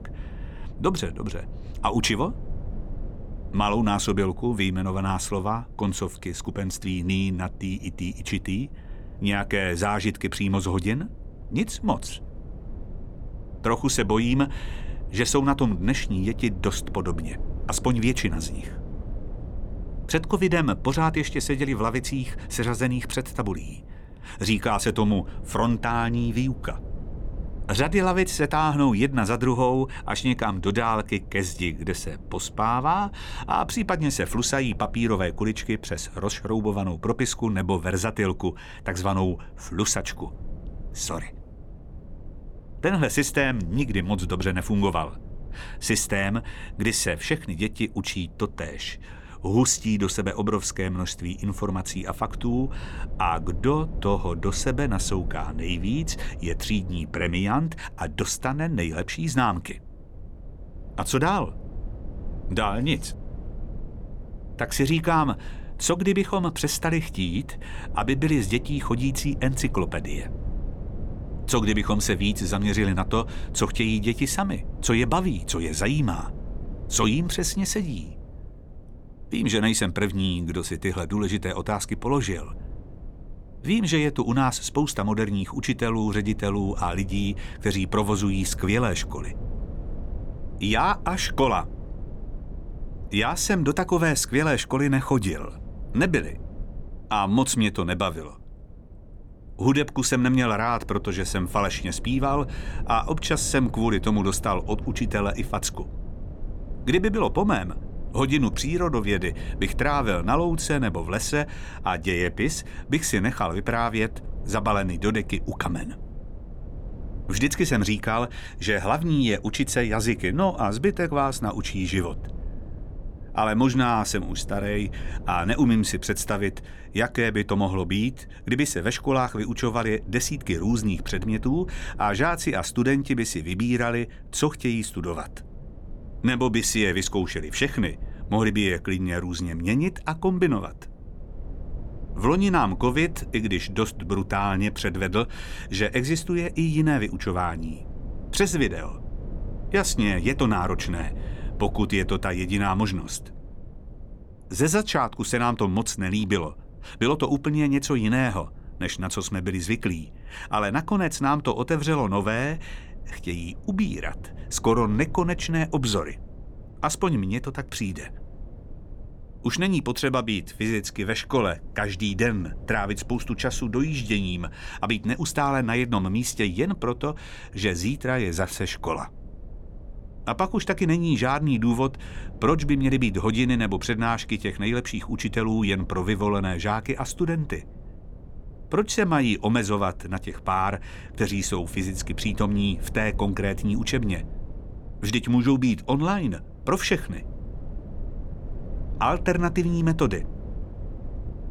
Dobře, dobře. A učivo? Malou násobilku, vyjmenovaná slova, koncovky, skupenství ní, natý, i tý, i ičitý, nějaké zážitky přímo z hodin? Nic moc. Trochu se bojím, že jsou na tom dnešní děti dost podobně, aspoň většina z nich. Před covidem pořád ještě seděli v lavicích, seřazených před tabulí. Říká se tomu frontální výuka. Řady lavic se táhnou jedna za druhou až někam do dálky ke zdi, kde se pospává a případně se flusají papírové kuličky přes rozšroubovanou propisku nebo verzatilku, takzvanou flusačku. Sorry. Tenhle systém nikdy moc dobře nefungoval. Systém, kdy se všechny děti učí totéž, Hustí do sebe obrovské množství informací a faktů, a kdo toho do sebe nasouká nejvíc je třídní premiant a dostane nejlepší známky. A co dál? Dál nic. Tak si říkám, co kdybychom přestali chtít, aby byli z dětí chodící encyklopedie? Co kdybychom se víc zaměřili na to, co chtějí děti sami, co je baví, co je zajímá, co jim přesně sedí? Vím, že nejsem první, kdo si tyhle důležité otázky položil. Vím, že je tu u nás spousta moderních učitelů, ředitelů a lidí, kteří provozují skvělé školy. Já a škola Já jsem do takové skvělé školy nechodil. Nebyli. A moc mě to nebavilo. Hudebku jsem neměl rád, protože jsem falešně zpíval a občas jsem kvůli tomu dostal od učitele i facku. Kdyby bylo po mém, Hodinu přírodovědy bych trávil na louce nebo v lese a dějepis bych si nechal vyprávět zabalený do deky u kamen. Vždycky jsem říkal, že hlavní je učit se jazyky, no a zbytek vás naučí život. Ale možná jsem už starý a neumím si představit, jaké by to mohlo být, kdyby se ve školách vyučovali desítky různých předmětů a žáci a studenti by si vybírali, co chtějí studovat. Nebo by si je vyzkoušeli všechny, Mohli by je klidně různě měnit a kombinovat. V loni nám COVID, i když dost brutálně předvedl, že existuje i jiné vyučování. Přes video. Jasně, je to náročné, pokud je to ta jediná možnost. Ze začátku se nám to moc nelíbilo. Bylo to úplně něco jiného, než na co jsme byli zvyklí. Ale nakonec nám to otevřelo nové, chtějí ubírat skoro nekonečné obzory. Aspoň mně to tak přijde. Už není potřeba být fyzicky ve škole každý den, trávit spoustu času dojížděním a být neustále na jednom místě jen proto, že zítra je zase škola. A pak už taky není žádný důvod, proč by měly být hodiny nebo přednášky těch nejlepších učitelů jen pro vyvolené žáky a studenty. Proč se mají omezovat na těch pár, kteří jsou fyzicky přítomní v té konkrétní učebně? Vždyť můžou být online pro všechny alternativní metody.